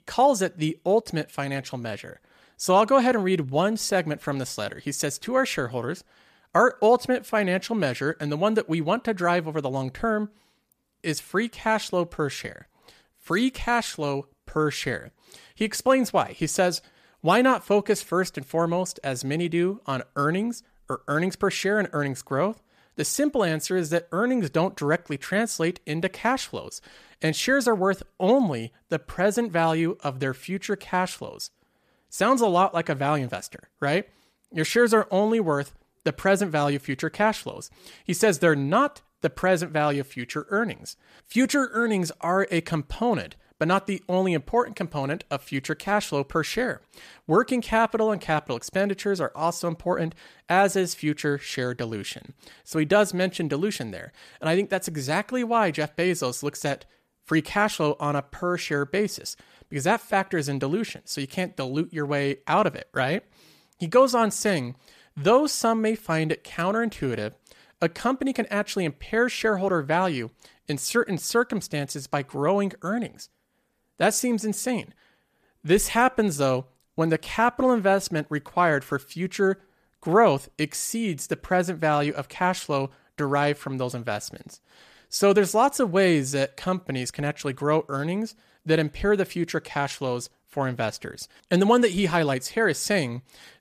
calls it the ultimate financial measure so i'll go ahead and read one segment from this letter he says to our shareholders Our ultimate financial measure and the one that we want to drive over the long term is free cash flow per share. Free cash flow per share. He explains why. He says, Why not focus first and foremost, as many do, on earnings or earnings per share and earnings growth? The simple answer is that earnings don't directly translate into cash flows, and shares are worth only the present value of their future cash flows. Sounds a lot like a value investor, right? Your shares are only worth. The present value of future cash flows. He says they're not the present value of future earnings. Future earnings are a component, but not the only important component of future cash flow per share. Working capital and capital expenditures are also important, as is future share dilution. So he does mention dilution there. And I think that's exactly why Jeff Bezos looks at free cash flow on a per share basis, because that factors in dilution. So you can't dilute your way out of it, right? He goes on saying, though some may find it counterintuitive, a company can actually impair shareholder value in certain circumstances by growing earnings. That seems insane. This happens though when the capital investment required for future growth exceeds the present value of cash flow derived from those investments. So there's lots of ways that companies can actually grow earnings that impair the future cash flows For investors. And the one that he highlights here is saying